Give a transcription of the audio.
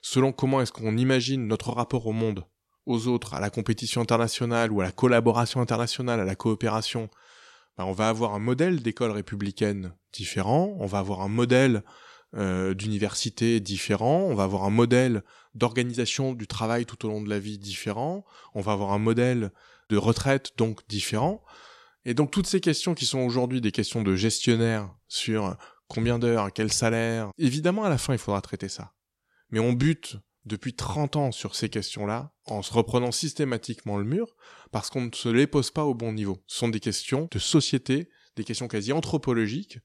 Selon comment est-ce qu'on imagine notre rapport au monde, aux autres, à la compétition internationale ou à la collaboration internationale, à la coopération. Bah, on va avoir un modèle d'école républicaine différent, on va avoir un modèle euh, d'université différent, on va avoir un modèle d'organisation du travail tout au long de la vie différent, on va avoir un modèle de retraite donc différent. Et donc toutes ces questions qui sont aujourd'hui des questions de gestionnaire sur combien d'heures, quel salaire, évidemment à la fin il faudra traiter ça. Mais on bute depuis 30 ans sur ces questions là en se reprenant systématiquement le mur parce qu'on ne se les pose pas au bon niveau ce sont des questions de société, des questions quasi anthropologiques